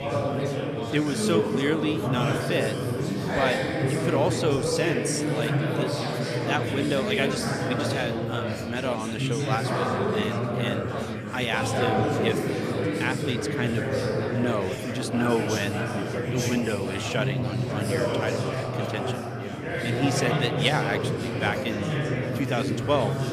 It was so clearly not a fit, but you could also sense like that that window. Like I just we just had um, Meta on the show last week, and and I asked him if athletes kind of know if you just know when the window is shutting on mm-hmm. on your title contention, and he said that yeah, actually back in two thousand twelve,